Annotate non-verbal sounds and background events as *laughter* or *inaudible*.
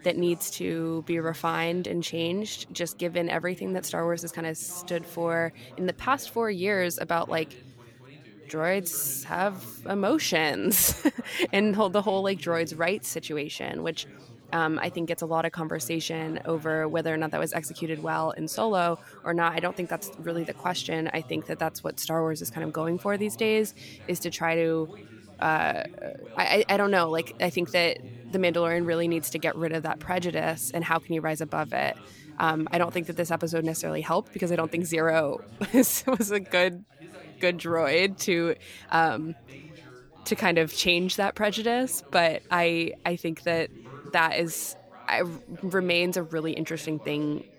that needs to be refined and changed, just given everything that Star Wars has kind of stood for in the past four years about like droids have emotions *laughs* and the whole like droids' rights situation, which um, I think gets a lot of conversation over whether or not that was executed well in Solo or not. I don't think that's really the question. I think that that's what Star Wars is kind of going for these days is to try to uh I, I don't know like i think that the mandalorian really needs to get rid of that prejudice and how can you rise above it um i don't think that this episode necessarily helped because i don't think zero was, was a good good droid to um to kind of change that prejudice but i i think that that is I, remains a really interesting thing